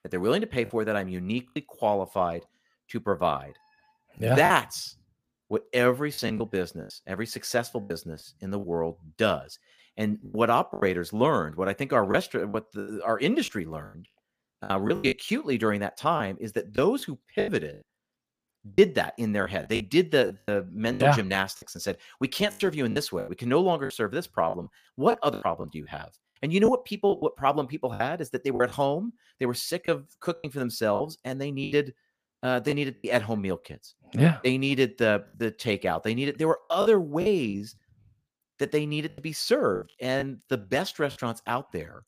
that they're willing to pay for that I'm uniquely qualified to provide? Yeah. That's what every single business every successful business in the world does and what operators learned what i think our restaurant what the, our industry learned uh, really acutely during that time is that those who pivoted did that in their head they did the the mental yeah. gymnastics and said we can't serve you in this way we can no longer serve this problem what other problem do you have and you know what people what problem people had is that they were at home they were sick of cooking for themselves and they needed uh, they needed the at-home meal kits. Yeah. They needed the the takeout. They needed there were other ways that they needed to be served. And the best restaurants out there